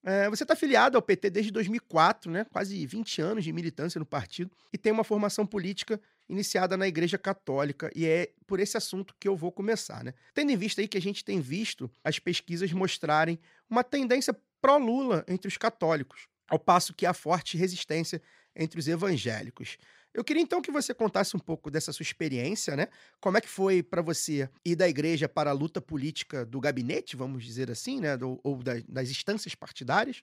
É, você está afiliado ao PT desde 2004, né? quase 20 anos de militância no partido, e tem uma formação política. Iniciada na Igreja Católica, e é por esse assunto que eu vou começar, né? Tendo em vista aí que a gente tem visto as pesquisas mostrarem uma tendência pró-Lula entre os católicos, ao passo que há forte resistência entre os evangélicos. Eu queria então que você contasse um pouco dessa sua experiência, né? Como é que foi para você ir da igreja para a luta política do gabinete, vamos dizer assim, né? ou das instâncias partidárias,